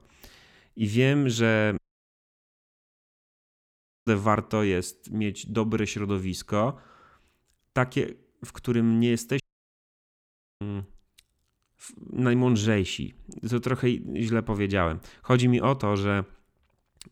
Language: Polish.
I wiem, że naprawdę warto jest mieć dobre środowisko, takie, w którym nie jesteśmy. Najmądrzejsi, co trochę źle powiedziałem. Chodzi mi o to, że